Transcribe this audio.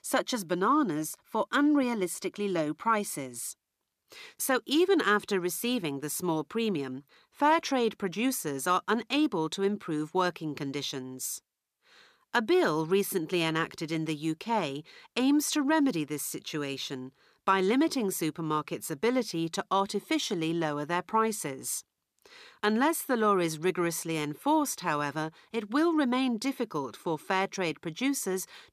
such as bananas, for unrealistically low prices. So even after receiving the small premium, fair trade producers are unable to improve working conditions. A bill recently enacted in the UK aims to remedy this situation by limiting supermarkets' ability to artificially lower their prices. Unless the law is rigorously enforced, however, it will remain difficult for fair trade producers